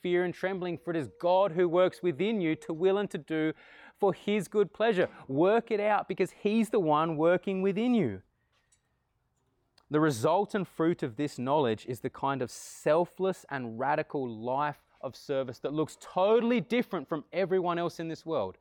fear and trembling, for it is God who works within you to will and to do for His good pleasure. Work it out because He's the one working within you. The result and fruit of this knowledge is the kind of selfless and radical life of service that looks totally different from everyone else in this world.